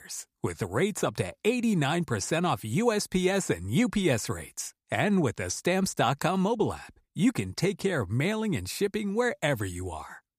With rates up to 89% off USPS and UPS rates. And with the Stamps.com mobile app, you can take care of mailing and shipping wherever you are.